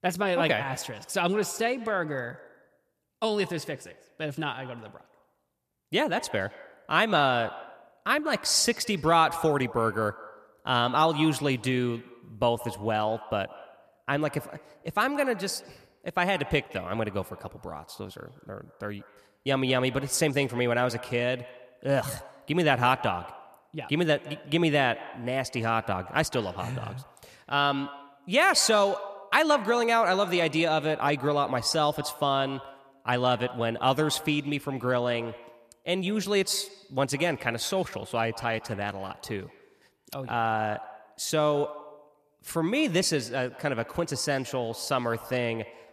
that's my like okay. asterisk so I'm gonna say burger, only if there's fixings but if not I go to the brat, yeah that's fair I'm a I'm like sixty brat forty burger um I'll usually do both as well but I'm like if if I'm gonna just if I had to pick though I'm gonna go for a couple brats those are they're they're Yummy, yummy, but it's the same thing for me when I was a kid. Ugh, give me that hot dog. Yeah, Give me that, give me that nasty hot dog. I still love hot dogs. um, yeah, so I love grilling out. I love the idea of it. I grill out myself. It's fun. I love it when others feed me from grilling. And usually it's, once again, kind of social. So I tie it to that a lot too. Oh, yeah. uh, so for me, this is a, kind of a quintessential summer thing.